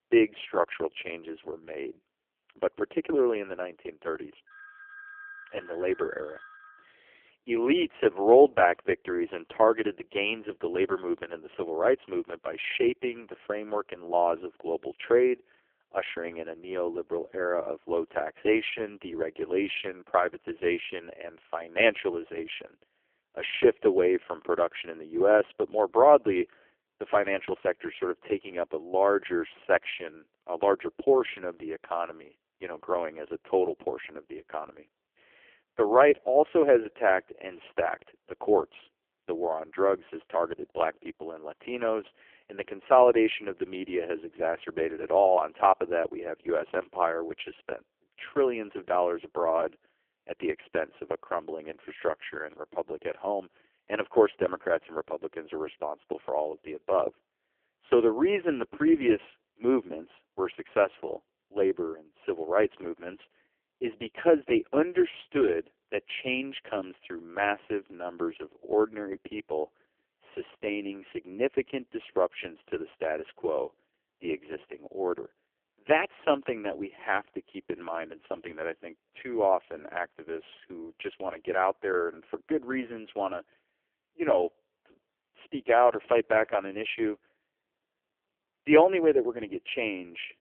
big structural changes were made but particularly in the 1930s in the labor era elites have rolled back victories and targeted the gains of the labor movement and the civil rights movement by shaping the framework and laws of global trade Ushering in a neoliberal era of low taxation, deregulation, privatization, and financialization, a shift away from production in the US, but more broadly, the financial sector sort of taking up a larger section, a larger portion of the economy, you know, growing as a total portion of the economy. The right also has attacked and stacked the courts. The war on drugs has targeted black people and Latinos, and the consolidation of the media has exacerbated it all. On top of that, we have U.S. Empire, which has spent trillions of dollars abroad at the expense of a crumbling infrastructure and republic at home. And of course, Democrats and Republicans are responsible for all of the above. So, the reason the previous movements were successful labor and civil rights movements. Is because they understood that change comes through massive numbers of ordinary people sustaining significant disruptions to the status quo, the existing order. That's something that we have to keep in mind, and something that I think too often activists who just want to get out there and for good reasons want to, you know, speak out or fight back on an issue. The only way that we're going to get change